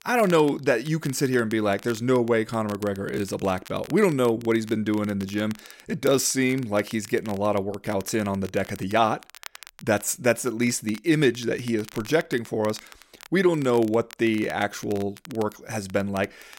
I don't know that you can sit here and be like, there's no way Conor McGregor is a black belt. We don't know what he's been doing in the gym. It does seem like he's getting a lot of workouts in on the deck of the yacht. That's that's at least the image that he is projecting for us. We don't know what the actual work has been like.